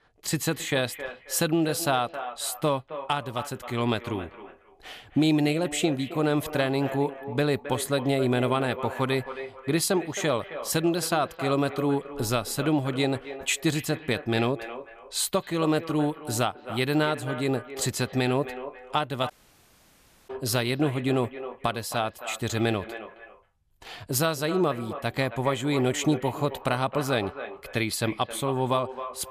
36, 70, 100 a 20 km. Mým nejlepším výkonem v tréninku byly posledně jmenované pochody, kdy jsem ušel 70 km za 7 hodin 45 minut, 100 km za 11 hodin 30 minut a 20 za 1 hodinu 54 minut. Za zajímavý také považuji noční pochod Praha-Plzeň, který jsem absolvoval